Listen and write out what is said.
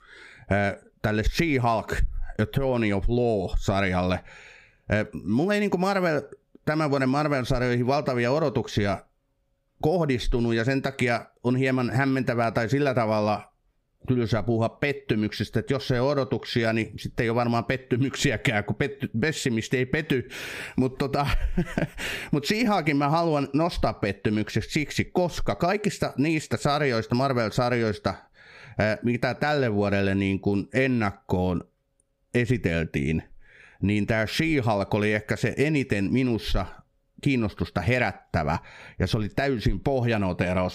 tälle She-Hulk, ja of Law-sarjalle. Mulle ei niin kuin Marvel, tämän vuoden Marvel-sarjoihin valtavia odotuksia kohdistunut, ja sen takia on hieman hämmentävää tai sillä tavalla tylsää puhua pettymyksistä, että jos ei ole odotuksia, niin sitten ei ole varmaan pettymyksiäkään, kun petty, pessimisti ei petty. Mutta mut, tota, mut mä haluan nostaa pettymyksistä siksi, koska kaikista niistä sarjoista, Marvel-sarjoista, mitä tälle vuodelle niin kuin ennakkoon esiteltiin, niin tämä She-Hulk oli ehkä se eniten minussa kiinnostusta herättävä, ja se oli täysin